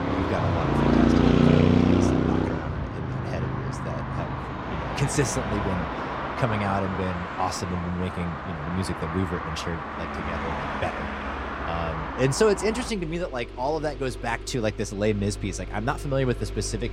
you've got a lot of fantastic musical ideas knocking around in, the, in that head of yours that have you know consistently been coming out and been awesome and been making you know the music that we've written and shared like together like better um and so it's interesting to me that like all of that goes back to like this lay Miz piece like i'm not familiar with the specific